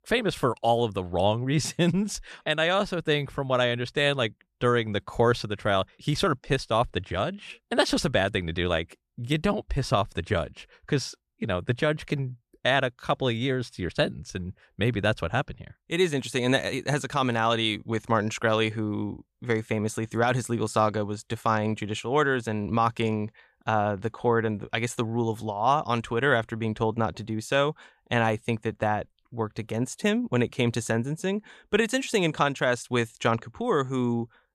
famous for all of the wrong reasons. And I also think, from what I understand, like during the course of the trial, he sort of pissed off the judge, and that's just a bad thing to do. Like, you don't piss off the judge because you know the judge can. Add a couple of years to your sentence, and maybe that's what happened here. It is interesting, and that it has a commonality with Martin Shkreli, who very famously, throughout his legal saga, was defying judicial orders and mocking uh, the court and, I guess, the rule of law on Twitter after being told not to do so. And I think that that worked against him when it came to sentencing. But it's interesting in contrast with John Kapoor, who